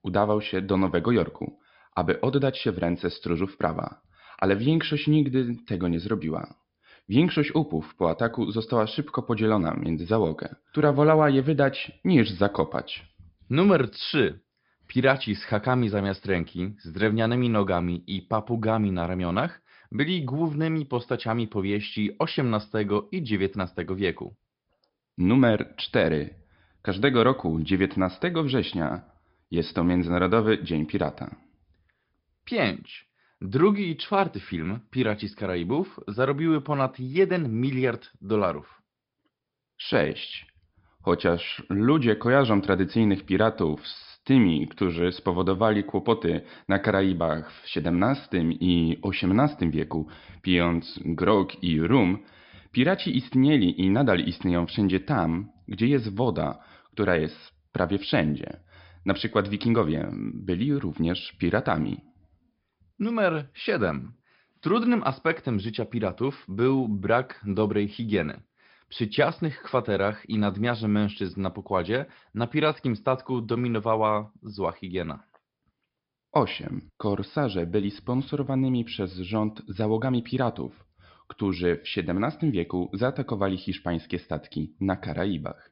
udawał się do Nowego Jorku, aby oddać się w ręce stróżów prawa, ale większość nigdy tego nie zrobiła. Większość upów po ataku została szybko podzielona między załogę, która wolała je wydać, niż zakopać. Numer 3. Piraci z hakami zamiast ręki, z drewnianymi nogami i papugami na ramionach byli głównymi postaciami powieści XVIII i XIX wieku. Numer 4. Każdego roku 19 września jest to Międzynarodowy Dzień Pirata. 5. Drugi i czwarty film Piraci z Karaibów zarobiły ponad 1 miliard dolarów. 6. Chociaż ludzie kojarzą tradycyjnych piratów z tymi, którzy spowodowali kłopoty na Karaibach w XVII i XVIII wieku, pijąc grog i rum, piraci istnieli i nadal istnieją wszędzie tam, gdzie jest woda, która jest prawie wszędzie. Na przykład, Wikingowie byli również piratami. Numer 7. Trudnym aspektem życia piratów był brak dobrej higieny. Przy ciasnych kwaterach i nadmiarze mężczyzn na pokładzie, na pirackim statku dominowała zła higiena. 8. Korsarze byli sponsorowanymi przez rząd załogami piratów, którzy w XVII wieku zaatakowali hiszpańskie statki na Karaibach.